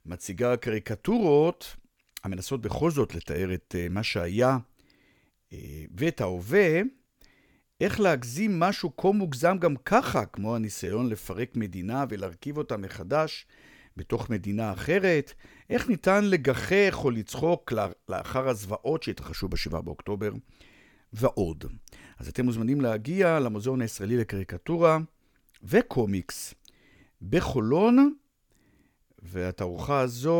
מציגה הקריקטורות המנסות בכל זאת לתאר את מה שהיה ואת ההווה איך להגזים משהו כה מוגזם גם ככה, כמו הניסיון לפרק מדינה ולהרכיב אותה מחדש בתוך מדינה אחרת, איך ניתן לגחך או לצחוק לאחר הזוועות שהתרחשו ב-7 באוקטובר, ועוד. אז אתם מוזמנים להגיע למוזיאון הישראלי לקריקטורה וקומיקס בחולון, והתערוכה הזו